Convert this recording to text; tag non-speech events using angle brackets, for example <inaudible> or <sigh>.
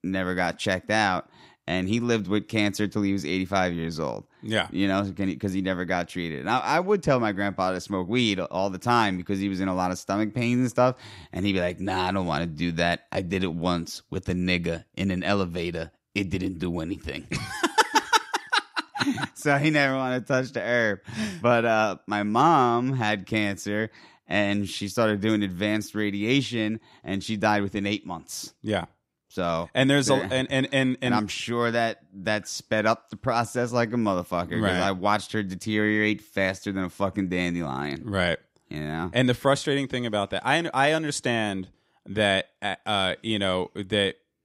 never got checked out. And he lived with cancer till he was 85 years old. Yeah, you know, because he, he never got treated. And I, I would tell my grandpa to smoke weed all the time because he was in a lot of stomach pains and stuff. And he'd be like, "Nah, I don't want to do that. I did it once with a nigga in an elevator. It didn't do anything." <laughs> so he never wanted to touch the herb but uh my mom had cancer and she started doing advanced radiation and she died within eight months yeah so and there's there, a and, and and and i'm sure that that sped up the process like a motherfucker because right. i watched her deteriorate faster than a fucking dandelion right yeah you know? and the frustrating thing about that i i understand that uh you know that